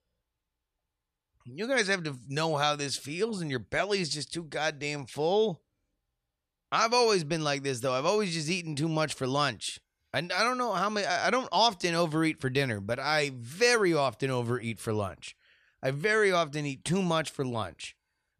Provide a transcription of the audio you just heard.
You guys have to know how this feels and your belly's just too goddamn full. I've always been like this though. I've always just eaten too much for lunch. And I don't know how many I don't often overeat for dinner, but I very often overeat for lunch. I very often eat too much for lunch.